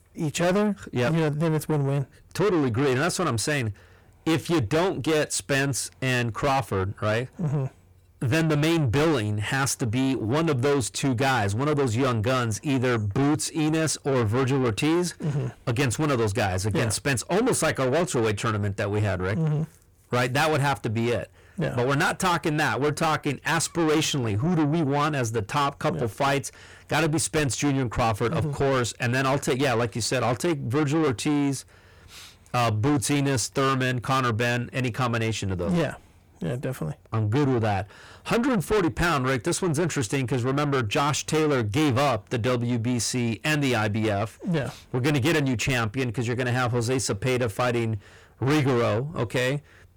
each other, yeah, you know, then it's win win. Totally agree. And that's what I'm saying. If you don't get Spence and Crawford, right, mm-hmm. then the main billing has to be one of those two guys, one of those young guns, either Boots, Enos, or Virgil Ortiz mm-hmm. against one of those guys against yeah. Spence, almost like our welterweight tournament that we had, Rick, mm-hmm. right? That would have to be it. Yeah. But we're not talking that. We're talking aspirationally. Who do we want as the top couple yeah. fights? Got to be Spence, Jr., and Crawford, mm-hmm. of course. And then I'll take, yeah, like you said, I'll take Virgil Ortiz. Uh, Enos, Thurman, Connor Ben, any combination of those. Yeah, yeah, definitely. I'm good with that. 140 pound, Rick. This one's interesting because remember, Josh Taylor gave up the WBC and the IBF. Yeah. We're going to get a new champion because you're going to have Jose Cepeda fighting Rigoro, okay?